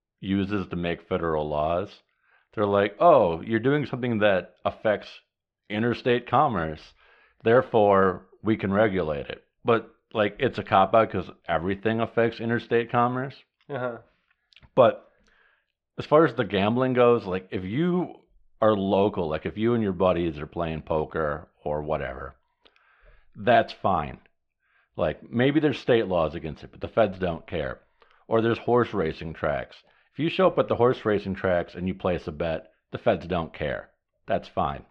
uses to make federal laws. They're like, oh, you're doing something that affects interstate commerce, therefore we can regulate it. But like, it's a cop out because everything affects interstate commerce. Uh-huh. But as far as the gambling goes, like, if you are local, like if you and your buddies are playing poker or whatever, that's fine. Like maybe there's state laws against it, but the feds don't care. Or there's horse racing tracks. If you show up at the horse racing tracks and you place a bet, the feds don't care. That's fine.